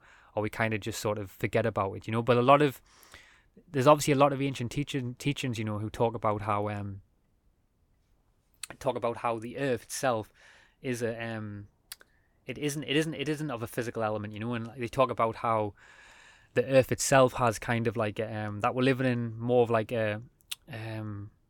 or we kind of just sort of forget about it. You know, but a lot of there's obviously a lot of ancient teaching, teachings. You know, who talk about how um, talk about how the earth itself is a um, it isn't it isn't it isn't of a physical element. You know, and they talk about how the earth itself has kind of like um, that we're living in more of like a um,